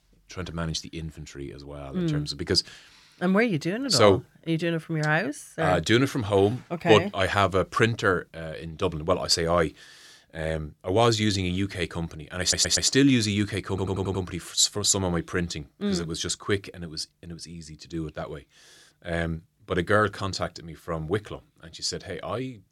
trying to manage the inventory as well in mm. terms of because. And where are you doing it so, all? Are you doing it from your house? Uh, doing it from home. Okay. But I have a printer uh, in Dublin. Well, I say I um, I was using a UK company and I still use a UK company for, for some of my printing because mm. it was just quick and it was and it was easy to do it that way. Um, but a girl contacted me from Wicklow and she said, "Hey, I